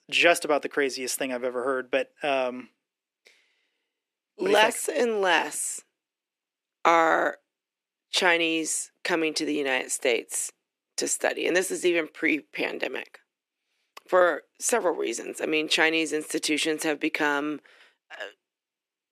just about the craziest thing I've ever heard, but. Um, less and less are Chinese coming to the United States to study. And this is even pre pandemic for several reasons i mean chinese institutions have become